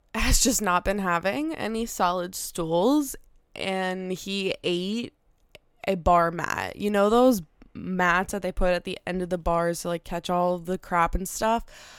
has just not been having any solid stools and he ate a bar mat. You know those mats that they put at the end of the bars to like catch all the crap and stuff?